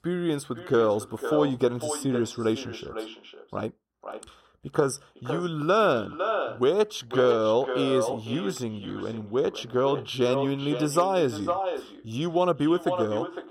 with girls before you get into serious relationships right because you learn which girl is using you and which girl genuinely desires you. You want to be with a girl